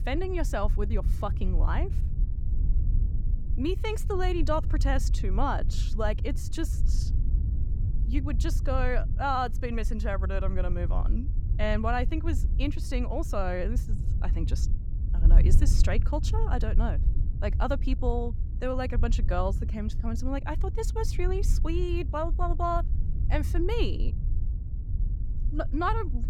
yourself with your fucking life. Methinks the lady doth protest too much. Like, it's just. You would just go, oh, it's been misinterpreted. I'm going to move on. And what I think was interesting also, and this is, I think, just i don't know is this straight culture i don't know like other people there were like a bunch of girls that came to the comments and were like i thought this was really sweet blah blah blah blah and for me not a,